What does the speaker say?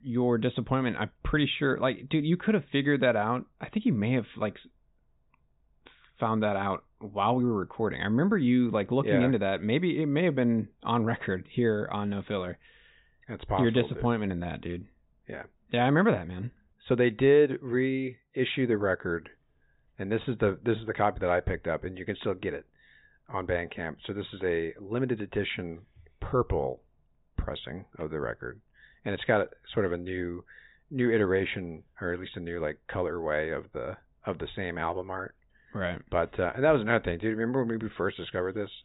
your disappointment? I'm pretty sure, like, dude, you could have figured that out. I think you may have like found that out while we were recording. I remember you like looking yeah. into that. Maybe it may have been on record here on No Filler. That's possible. Your disappointment dude. in that, dude. Yeah, yeah, I remember that, man. So they did reissue the record. And this is the this is the copy that I picked up, and you can still get it on Bandcamp. So this is a limited edition purple pressing of the record, and it's got a, sort of a new new iteration, or at least a new like colorway of the of the same album art. Right. But uh, and that was another thing, dude. Remember when we first discovered this?